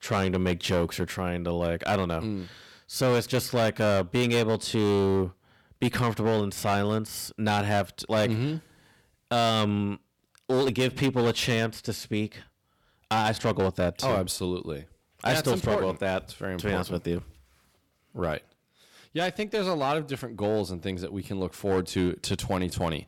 trying to make jokes or trying to like, I don't know. Mm. So it's just like, uh, being able to be comfortable in silence, not have to like, mm-hmm. um, Give people a chance to speak. I struggle with that too. Oh absolutely. Yeah, I still struggle with that. It's very important to with you. Right. Yeah, I think there's a lot of different goals and things that we can look forward to to 2020.